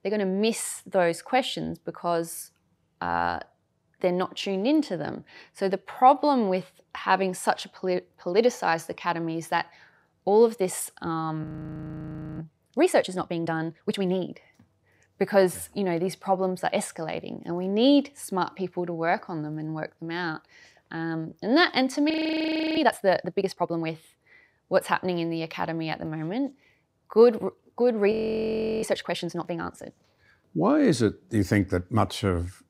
going to miss those questions because uh, they're not tuned into them so the problem with having such a polit- politicized academy is that all of this um, Research is not being done, which we need, because you know these problems are escalating, and we need smart people to work on them and work them out. Um, and that, and to me, that's the the biggest problem with what's happening in the academy at the moment: good r- good research questions not being answered. Why is it do you think that much of,